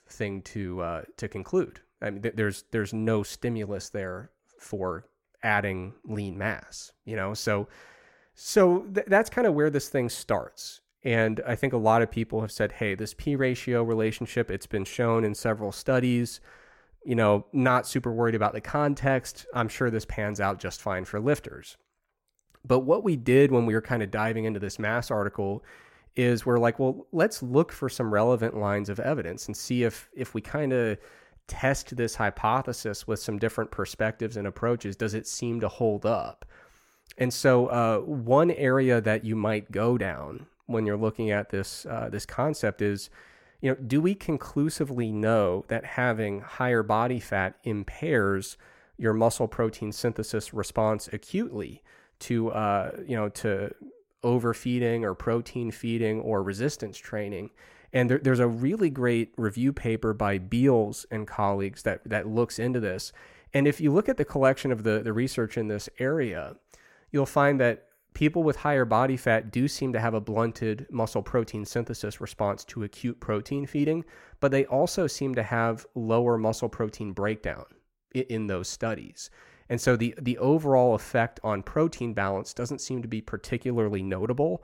thing to uh, to conclude. I mean, there's there's no stimulus there for adding lean mass you know so so th- that's kind of where this thing starts and i think a lot of people have said hey this p ratio relationship it's been shown in several studies you know not super worried about the context i'm sure this pans out just fine for lifters but what we did when we were kind of diving into this mass article is we're like well let's look for some relevant lines of evidence and see if if we kind of Test this hypothesis with some different perspectives and approaches. Does it seem to hold up? And so, uh, one area that you might go down when you're looking at this, uh, this concept is, you know, do we conclusively know that having higher body fat impairs your muscle protein synthesis response acutely to, uh, you know, to overfeeding or protein feeding or resistance training? And there's a really great review paper by Beals and colleagues that, that looks into this. And if you look at the collection of the, the research in this area, you'll find that people with higher body fat do seem to have a blunted muscle protein synthesis response to acute protein feeding, but they also seem to have lower muscle protein breakdown in those studies. And so the, the overall effect on protein balance doesn't seem to be particularly notable